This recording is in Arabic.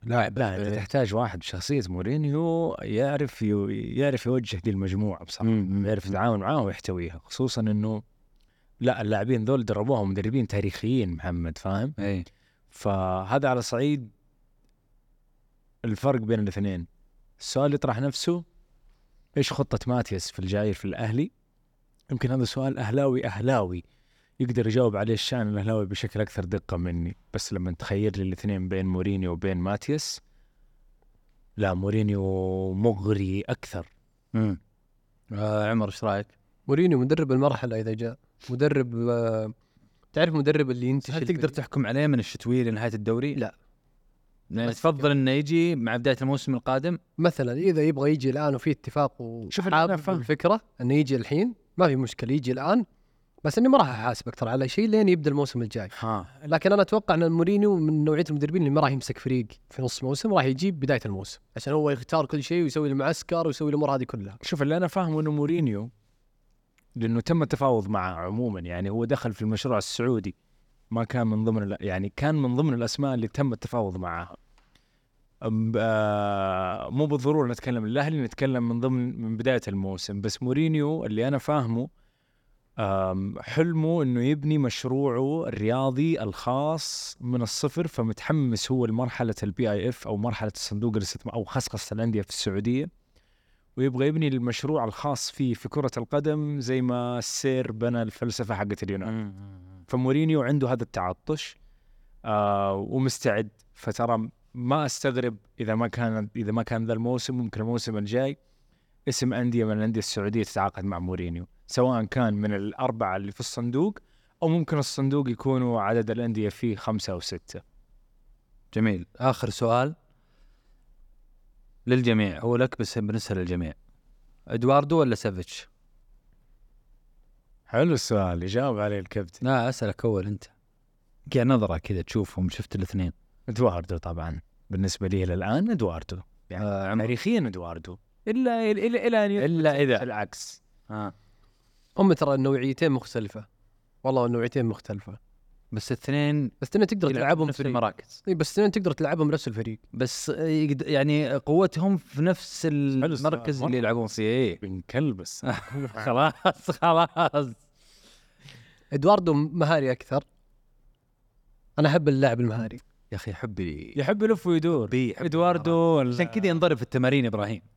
لاعب يعني تحتاج واحد بشخصية مورينيو يعرف يعرف يوجه دي المجموعه بصراحه يعرف يتعاون معاهم ويحتويها خصوصا انه لا اللاعبين ذول دربوهم مدربين تاريخيين محمد فاهم؟ اي فهذا على صعيد الفرق بين الاثنين السؤال يطرح نفسه ايش خطة ماتيس في الجاير في الاهلي؟ يمكن هذا سؤال اهلاوي اهلاوي يقدر يجاوب عليه الشان الاهلاوي بشكل اكثر دقة مني، بس لما تخير لي الاثنين بين مورينيو وبين ماتيس لا مورينيو مغري اكثر. آه عمر ايش رايك؟ مورينيو مدرب المرحلة إذا جاء، مدرب تعرف مدرب اللي ينتشل هل تقدر تحكم عليه من الشتوية لنهاية الدوري؟ لا يعني تفضل يعني انه يجي مع بدايه الموسم القادم مثلا اذا يبغى يجي الان وفي اتفاق فاهم الفكره انه يجي الحين ما في مشكله يجي الان بس اني ما راح احاسب اكثر على شيء لين يبدا الموسم الجاي ها لكن انا اتوقع ان مورينيو من نوعيه المدربين اللي ما راح يمسك فريق في نص موسم راح يجيب بدايه الموسم عشان هو يختار كل شيء ويسوي المعسكر ويسوي الامور هذه كلها شوف اللي انا فاهمه انه مورينيو لانه تم التفاوض معه عموما يعني هو دخل في المشروع السعودي ما كان من ضمن يعني كان من ضمن الاسماء اللي تم التفاوض معها مو بالضروره نتكلم الاهلي نتكلم من ضمن من بدايه الموسم بس مورينيو اللي انا فاهمه حلمه انه يبني مشروعه الرياضي الخاص من الصفر فمتحمس هو لمرحله البي اي, اي اف او مرحله الصندوق الاستثمار او خصخصه الانديه في السعوديه ويبغى يبني المشروع الخاص فيه في كره القدم زي ما السير بنى الفلسفه حقت اليونان فمورينيو عنده هذا التعطش آه ومستعد فترى ما استغرب اذا ما كان اذا ما كان ذا الموسم ممكن الموسم الجاي اسم انديه من الانديه السعوديه تتعاقد مع مورينيو سواء كان من الاربعه اللي في الصندوق او ممكن الصندوق يكون عدد الانديه فيه خمسه او سته. جميل اخر سؤال للجميع هو لك بس بنسال الجميع ادواردو ولا سافيتش؟ حلو السؤال اللي جاوب عليه الكابتن لا اسالك اول انت كي نظرة كذا تشوفهم شفت الاثنين ادواردو طبعا بالنسبه لي الى الان ادواردو يعني تاريخيا آه ادواردو إلا إلا, الا الا الا, اذا العكس ها آه. ترى نوعيتين مختلفه والله النوعيتين مختلفه بس الاثنين بس انت تقدر تلعبهم في المراكز طيب بس الاثنين تقدر تلعبهم نفس في بس تقدر تلعبهم برس الفريق بس يعني قوتهم في نفس المركز اللي يلعبون فيه بنكل بس خلاص خلاص ادواردو مهاري اكثر انا احب اللاعب المهاري يا اخي يحب يحب يلف ويدور ادواردو عشان كذا ينضرب في التمارين ابراهيم